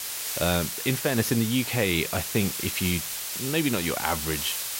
Um, in fairness, in the UK, I think if you maybe not your average